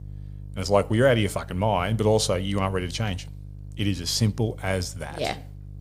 And it's like, we're well, out of your fucking mind, but also you aren't ready to change. It is as simple as that. Yeah,